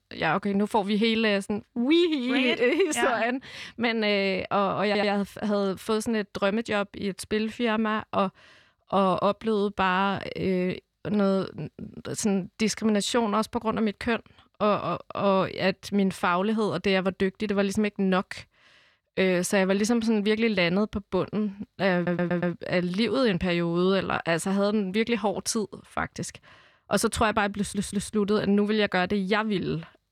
ja, okay, nu får vi hele sådan, really? sådan. Yeah. Men, øh, og, og, jeg havde fået sådan et drømmejob i et spilfirma, og, og oplevede bare øh, noget sådan, diskrimination også på grund af mit køn, og, og, og at min faglighed og det, jeg var dygtig, det var ligesom ikke nok så jeg var ligesom sådan virkelig landet på bunden af, af livet i en periode, eller altså havde en virkelig hård tid, faktisk. Og så tror jeg bare, at jeg blev sluttet, at nu vil jeg gøre det, jeg ville.